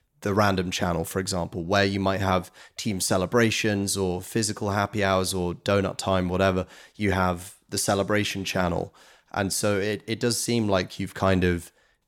the random channel for example where you might have team celebrations or physical happy hours or donut time whatever you have the celebration channel and so it it does seem like you've kind of